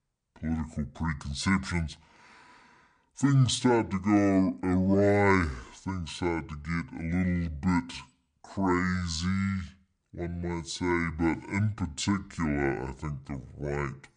political preconceptions things start to go awry things start to get a little bit crazy one might say, but in particular, I think the right